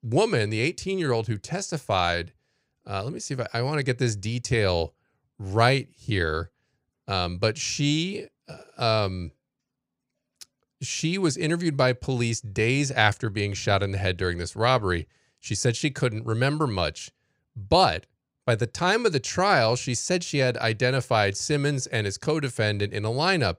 woman the 18 year old who testified uh let me see if i, I want to get this detail right here um but she um she was interviewed by police days after being shot in the head during this robbery. She said she couldn't remember much. But by the time of the trial, she said she had identified Simmons and his co defendant in a lineup.